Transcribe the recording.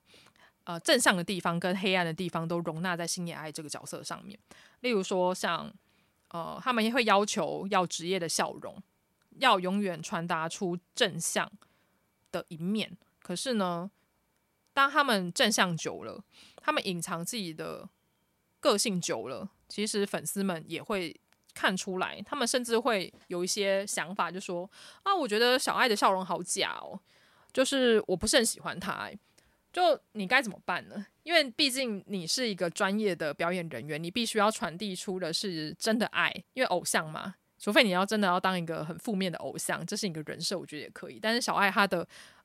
呃正向的地方跟黑暗的地方都容纳在星野爱这个角色上面。例如说像，像呃他们也会要求要职业的笑容，要永远传达出正向的一面。可是呢？当、啊、他们正向久了，他们隐藏自己的个性久了，其实粉丝们也会看出来。他们甚至会有一些想法，就说：“啊，我觉得小爱的笑容好假哦，就是我不是很喜欢他。”就你该怎么办呢？因为毕竟你是一个专业的表演人员，你必须要传递出的是真的爱，因为偶像嘛。除非你要真的要当一个很负面的偶像，这是一个人设，我觉得也可以。但是小爱他的。